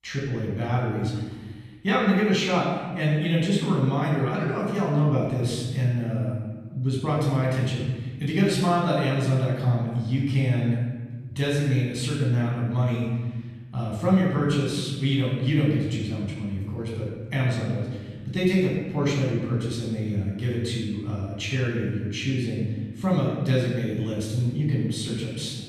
AAA batteries yeah i'm gonna give it a shot and you know just a reminder i don't know if y'all know about this and uh, was brought to my attention if you go to smile.amazon.com you can designate a certain amount of money uh, from your purchase well, you, don't, you don't get to choose how much money of course but amazon does but they take a portion of your purchase and they uh, give it to uh, a charity of your choosing from a designated list and you can search up s-